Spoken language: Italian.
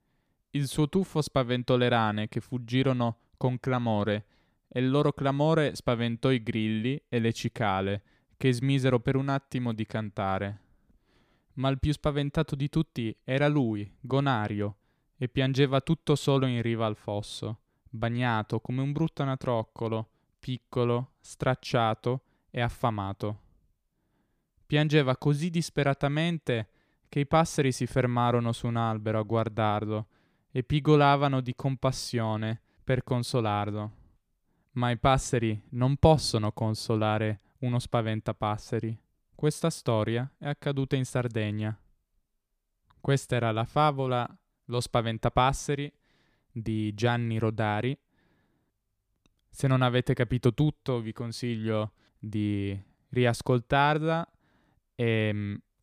Il suo tuffo spaventò le rane, che fuggirono con clamore, e il loro clamore spaventò i grilli e le cicale, che smisero per un attimo di cantare. Ma il più spaventato di tutti era lui, Gonario, e piangeva tutto solo in riva al fosso. Bagnato come un brutto anatroccolo, piccolo, stracciato e affamato. Piangeva così disperatamente che i passeri si fermarono su un albero a guardarlo e pigolavano di compassione per consolarlo. Ma i passeri non possono consolare uno Spaventapasseri. Questa storia è accaduta in Sardegna. Questa era la favola: Lo Spaventapasseri di Gianni Rodari. Se non avete capito tutto vi consiglio di riascoltarla e